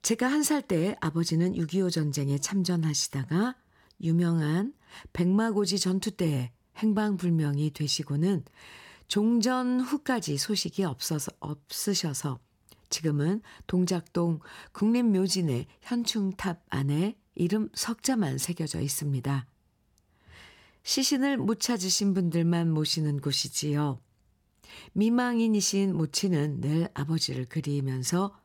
제가 한살때 아버지는 6.25 전쟁에 참전하시다가 유명한 백마고지 전투 때 행방불명이 되시고는 종전 후까지 소식이 없어서 없으셔서 지금은 동작동 국립묘진의 현충탑 안에 이름 석자만 새겨져 있습니다. 시신을 못 찾으신 분들만 모시는 곳이지요. 미망인이신 모치는 늘 아버지를 그리면서